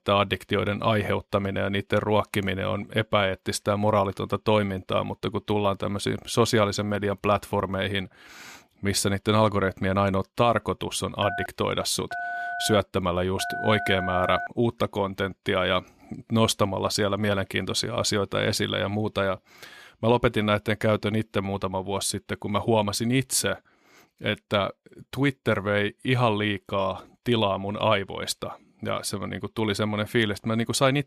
addiktioiden aiheuttaminen ja niiden ruokkiminen on epäeettistä ja moraalitonta toimintaa, mutta kun tullaan tämmöisiin sosiaalisen median platformeihin, missä niiden algoritmien ainoa tarkoitus on addiktoida sut syöttämällä just oikea määrä uutta kontenttia ja nostamalla siellä mielenkiintoisia asioita esille ja muuta. Ja mä lopetin näiden käytön itse muutama vuosi sitten, kun mä huomasin itse, että Twitter vei ihan liikaa tilaa mun aivoista. Ja se, niin tuli semmoinen fiilis, että mä niin sain